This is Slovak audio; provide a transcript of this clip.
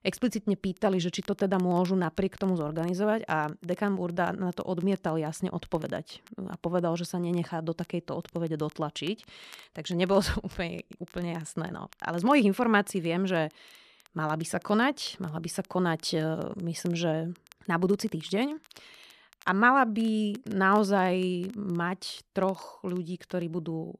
Explicitne pýtali, že či to teda môžu napriek tomu zorganizovať a Dekamburda Burda na to odmietal jasne odpovedať. A povedal, že sa nenechá do takejto odpovede dotlačiť. Takže nebolo to úplne, úplne jasné. No. Ale z mojich informácií viem, že mala by sa konať. Mala by sa konať, myslím, že na budúci týždeň. A mala by naozaj mať troch ľudí, ktorí budú